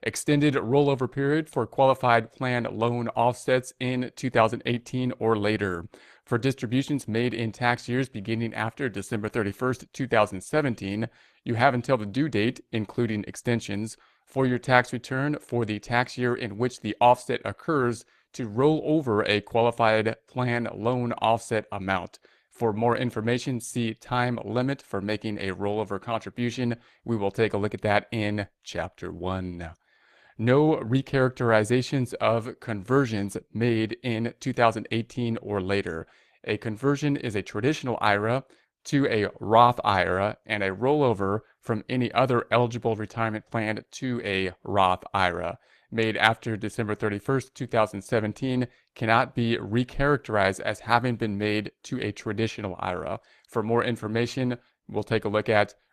Extended rollover period for qualified plan loan offsets in 2018 or later. For distributions made in tax years beginning after December 31, 2017, you have until the due date, including extensions, for your tax return for the tax year in which the offset occurs to roll over a qualified plan loan offset amount. For more information, see Time Limit for Making a Rollover Contribution. We will take a look at that in Chapter 1. No recharacterizations of conversions made in 2018 or later. A conversion is a traditional IRA to a Roth IRA and a rollover from any other eligible retirement plan to a Roth IRA made after December thirty first, twenty seventeen, cannot be recharacterized as having been made to a traditional IRA. For more information, we'll take a look at